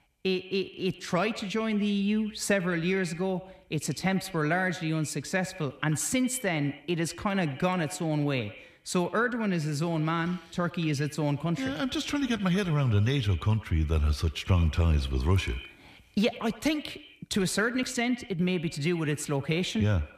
It, it, it tried to join the EU several years ago. Its attempts were largely unsuccessful. And since then, it has kind of gone its own way. So Erdogan is his own man. Turkey is its own country. Yeah, I'm just trying to get my head around a NATO country that has such strong ties with Russia. Yeah, I think to a certain extent, it may be to do with its location. Yeah.